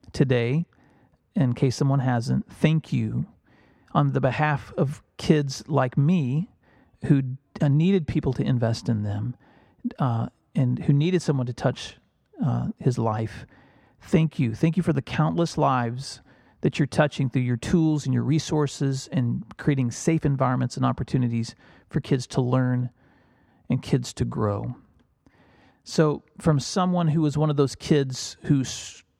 today, in case someone hasn't, thank you on the behalf of kids like me who needed people to invest in them. Uh, and who needed someone to touch uh, his life. Thank you. Thank you for the countless lives that you're touching through your tools and your resources and creating safe environments and opportunities for kids to learn and kids to grow. So, from someone who was one of those kids who